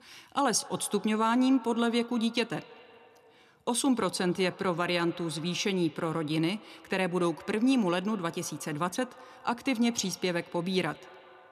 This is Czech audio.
ale s odstupňováním podle věku dítěte. 8% je pro variantu zvýšení pro rodiny, které budou k 1. lednu 2020 aktivně příspěvek pobírat.